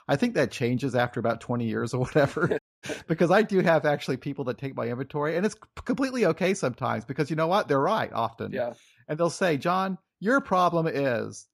I think that changes after about 20 years or whatever because I do have actually people that take my inventory and it's completely okay sometimes because you know what they're right often. Yeah. And they'll say, "John, your problem is,